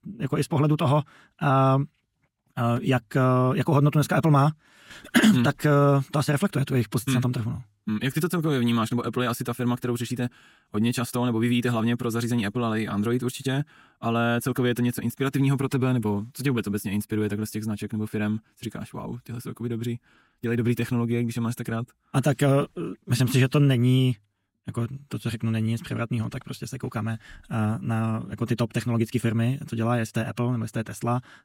jako i z pohledu toho, uh, uh, jak, uh, jakou hodnotu dneska Apple má, hmm. tak uh, to asi reflektuje tu jejich pozici hmm. na tom trhu. No. Jak ty to celkově vnímáš? Nebo Apple je asi ta firma, kterou řešíte hodně často nebo vyvíjíte hlavně pro zařízení Apple, ale i Android určitě. Ale celkově je to něco inspirativního pro tebe? Nebo co tě vůbec obecně inspiruje takhle z těch značek nebo firm? Si říkáš, wow, tyhle jsou jakoby dobří. Dělají dobrý technologie, když je máš tak rád. A tak uh, myslím si, že to není... Jako to, co řeknu, není nic převratného, tak prostě se koukáme a, na jako ty top technologické firmy, co dělá, jestli to je Apple nebo jestli to je Tesla